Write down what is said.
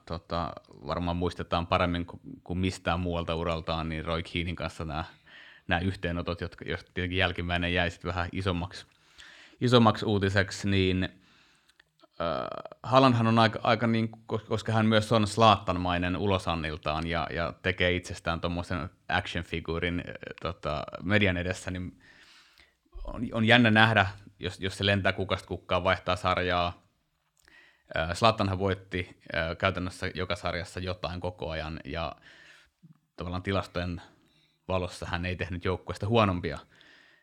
tota, varmaan muistetaan paremmin kuin, kuin mistään muualta uraltaan, niin Roy Keenin kanssa nämä, nämä yhteenotot, jotka tietenkin jälkimmäinen jäi sitten vähän isommaksi Isommaksi uutiseksi, niin äh, Hallanhan on aika, aika niin, koska hän myös on Slaattanmainen ulosanniltaan ja, ja tekee itsestään tuommoisen actionfiguurin tota, median edessä, niin on, on jännä nähdä, jos, jos se lentää kukasta kukkaan, vaihtaa sarjaa. Äh, Slaattanhan voitti äh, käytännössä joka sarjassa jotain koko ajan ja tavallaan tilastojen valossa hän ei tehnyt joukkueista huonompia.